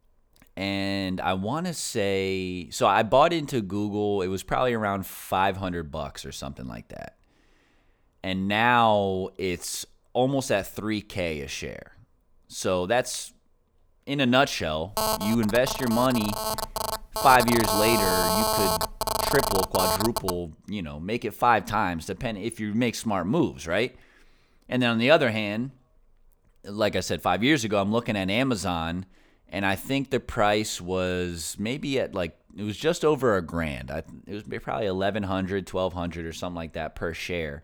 and i want to say so i bought into google it was probably around 500 bucks or something like that and now it's almost at 3k a share so that's in a nutshell you invest your money 5 years later you could triple quadruple you know make it five times depending if you make smart moves right and then on the other hand like i said 5 years ago i'm looking at amazon and i think the price was maybe at like it was just over a grand. I, it was probably 1100, 1200 or something like that per share.